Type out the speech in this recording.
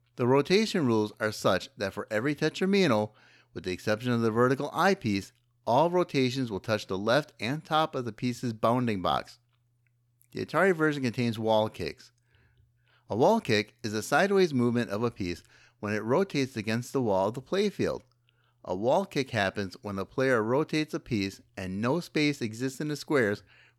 The rotation rules are such that for every tetramino, with the exception of the vertical eyepiece, all rotations will touch the left and top of the piece's bounding box. The Atari version contains wall kicks. A wall kick is a sideways movement of a piece when it rotates against the wall of the playfield. A wall kick happens when the player rotates a piece and no space exists in the squares